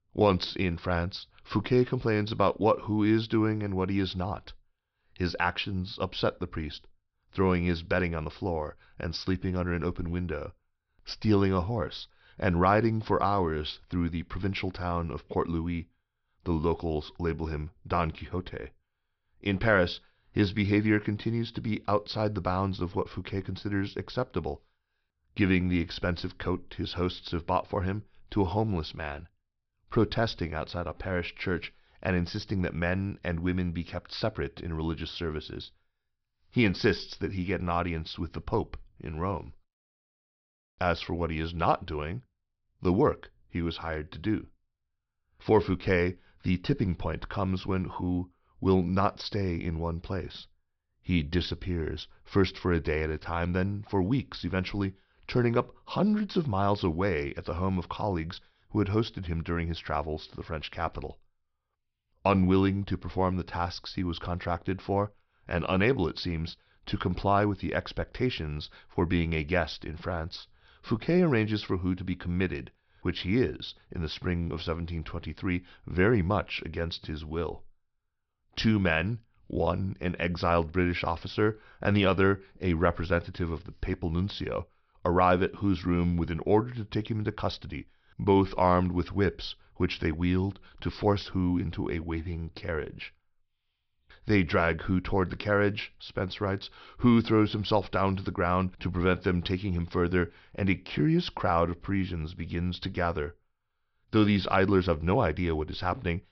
once in france fouquet complains about what who is doing and what he is not his actions upset the priest throwing his bedding on the floor and sleeping under an open window stealing a horse. And riding for hours through the provincial town of Port Louis. The locals label him Don Quixote. In Paris, his behavior continues to be outside the bounds of what Fouquet considers acceptable. Giving the expensive coat his hosts have bought for him to a homeless man. Protesting outside a parish church and insisting that men and women be kept separate in religious services. He insists that he get an audience with the Pope in Rome. As for what he is not doing, the work he was hired to do. For Fouquet, the tipping point comes when who will not stay in one place? He disappears, first for a day at a time, then for weeks, eventually turning up hundreds of miles away at the home of colleagues who had hosted him during his travels to the French capital. Unwilling to perform the tasks he was contracted for, and unable, it seems, to comply with the expectations for being a guest in France fouquet arranges for hu to be committed which he is in the spring of seventeen twenty three very much against his will two men one an exiled british officer and the other a representative of the papal nuncio arrive at hu's room with an order to take him into custody both armed with whips which they wield to force hu into a waiting carriage they drag hu toward the carriage, Spence writes, who throws himself down to the ground to prevent them taking him further, and a curious crowd of Parisians begins to gather. Though these idlers have no idea what is happening,